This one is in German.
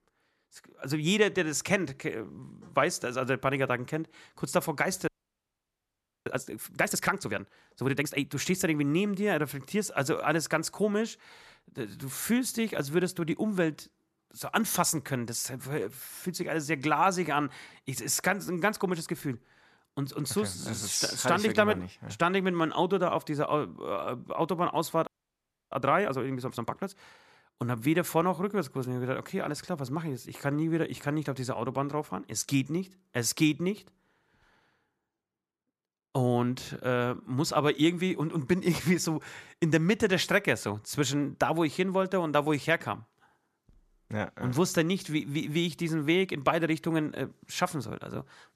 also jeder, der das kennt, weiß, also der Panikattacken kennt, kurz davor Geiste, also geisteskrank zu werden. So, wo du denkst, ey, du stehst da irgendwie neben dir, reflektierst, also alles ganz komisch. Du fühlst dich, als würdest du die Umwelt... So anfassen können. Das fühlt sich alles sehr glasig an. Es ist, ist, ist ein ganz komisches Gefühl. Und, und so okay, also stand, ich ich damit, nicht, ja. stand ich mit meinem Auto da auf dieser äh, Autobahnausfahrt A3, also irgendwie so auf so Parkplatz, und habe weder vor noch rückwärts gehört. Ich habe gedacht, okay, alles klar, was mache ich jetzt? Ich kann nie wieder, ich kann nicht auf diese Autobahn drauf fahren, es geht nicht, es geht nicht. Und äh, muss aber irgendwie und, und bin irgendwie so in der Mitte der Strecke, so zwischen da, wo ich hin wollte und da, wo ich herkam. und wusste nicht, wie wie, wie ich diesen Weg in beide Richtungen äh, schaffen soll. Also